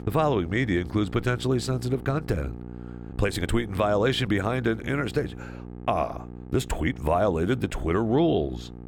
The following media includes potentially sensitive content placing a tweet in violation behind an interstate. Ah, this tweet violated the Twitter rules.